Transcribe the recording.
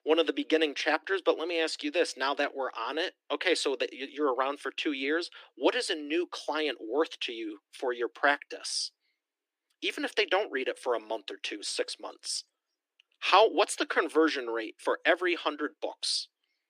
one of the beginning chapters but let me ask you this now that we're on it okay so that you're around for two years what is a new client worth to you for your practice even if they don't read it for a month or two six months How? what's the conversion rate for every hundred books